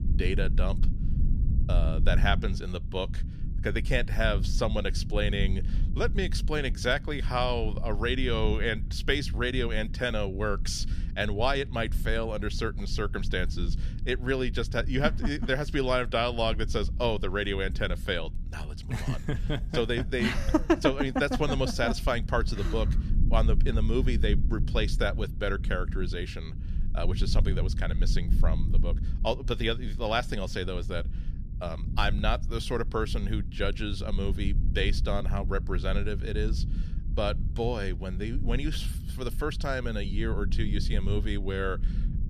data dump uh, that happens in the book. Cause they can't have someone explaining. Let me explain exactly how a radio and space radio antenna works and why it might fail under certain circumstances. It really just ha- you have to. it, there has to be a line of dialogue that says, "Oh, the radio antenna failed." Now let's move on. So they. they so I mean, that's one of the most satisfying parts of the book. On the in the movie, they replace that with better characterization, uh, which is something that was kind of missing from the book. I'll, but the other the last thing I'll say though is that. Um, I'm not the sort of person who judges a movie based on how representative it is, but boy, when they, when you for the first time in a year or two you see a movie where